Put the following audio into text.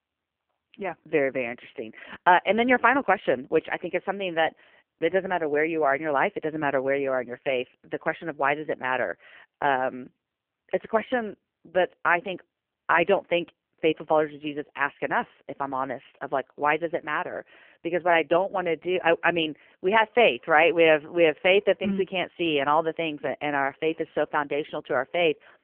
yeah very very interesting uh, and then your final question which i think is something that it doesn't matter where you are in your life it doesn't matter where you are in your faith the question of why does it matter um it's a question that i think i don't think faithful followers of Jesus ask enough if I'm honest of like why does it matter because what I don't want to do I, I mean we have faith right we have we have faith that things mm. we can't see and all the things and our faith is so foundational to our faith